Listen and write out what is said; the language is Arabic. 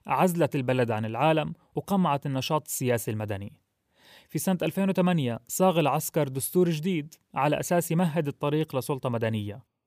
عزلت البلد عن العالم وقمعت النشاط السياسي المدني في سنة 2008 صاغ العسكر دستور جديد على أساس مهد الطريق لسلطة مدنية